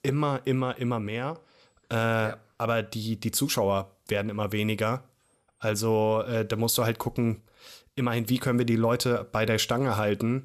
immer, immer, immer mehr. Äh, ja. Aber die, die Zuschauer werden immer weniger. Also äh, da musst du halt gucken, immerhin, wie können wir die Leute bei der Stange halten.